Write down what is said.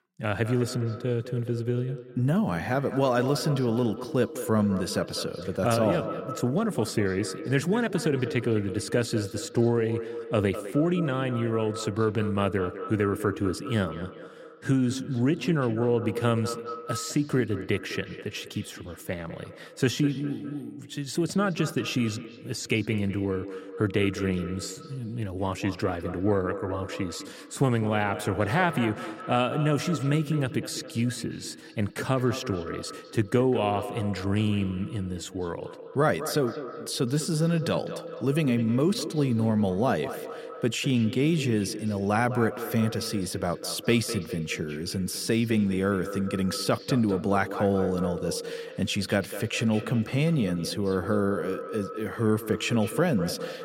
Uh, have you listened to, to Invisibilia? No, I haven't. Well, I listened to a little clip from this episode, but that's uh, all. Yeah, it's a wonderful series, and there's one episode in particular that discusses the story of a 49 year old suburban mother who they refer to as M, whose rich inner world becomes. A secret addiction that she keeps from her family, so she, she so it's not just that she's escaping into her, her daydreams you know while she 's driving to work or while she's swimming laps or what have you uh, no she's making up excuses and cover stories to go off and dream in this world right so so this is an adult living a mostly normal life but she engages in elaborate fantasies about space adventures and saving the earth and getting sucked into a black hole and all this and she's got fictional companions who are her uh, her fictional friends